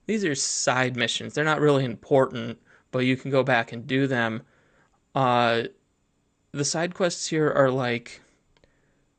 these are side missions. They're not really important, but you can go back and do them. Uh, the side quests here are like